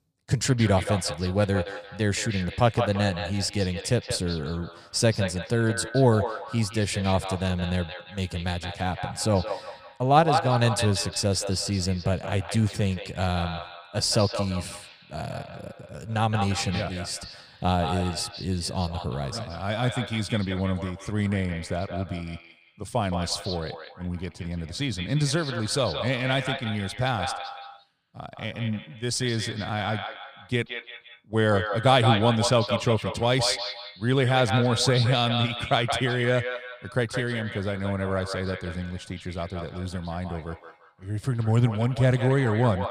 contribute offensively, whether they're shooting the puck at the net and he's getting tips or, or seconds and thirds, or he's dishing off to them and they're making magic happen. So. A lot has gone into his success this season, but I do think um, a Selkie f- uh, nomination, yeah. at least, uh, is is on the horizon. No, I, I think he's going to be one of the three names that will be the finalists for it when we get to the end of the season, and deservedly so. And, and I think in years past, uh, and this is, and I, I get where a guy who won the Selkie trophy twice really has more say on the criteria. A criterion, because I know whenever I say that, there's English teachers out there that lose their mind over. Are you referring to more than one category or one?